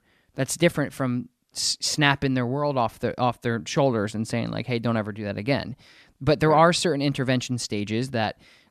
that's different from S- Snapping their world off, the- off their shoulders and saying, like, hey, don't ever do that again. But there right. are certain intervention stages that,